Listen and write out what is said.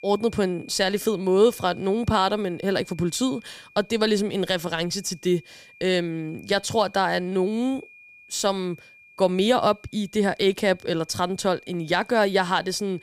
ordnet på en særlig fed måde fra nogle parter, men heller ikke fra politiet. Og det var ligesom en reference til det. Øh, jeg tror, der er nogen som går mere op i det her A-cap eller 13-12, end jeg gør. Jeg har det sådan,